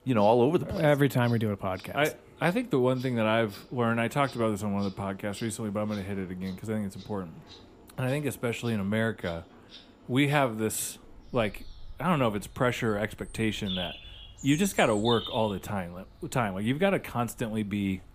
you know all over the place every time we're doing a podcast I, I think the one thing that i've learned i talked about this on one of the podcasts recently but i'm going to hit it again because i think it's important and i think especially in america we have this like i don't know if it's pressure or expectation that you just got to work all the time like, time. like you've got to constantly be